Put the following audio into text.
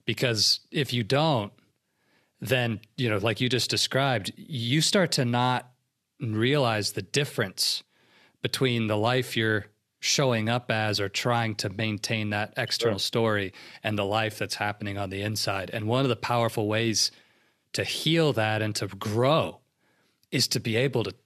Because if you don't then you know like you just described, you start to not realize the difference between the life you're showing up as or trying to maintain that external sure. story and the life that's happening on the inside and one of the powerful ways to heal that and to grow is to be able to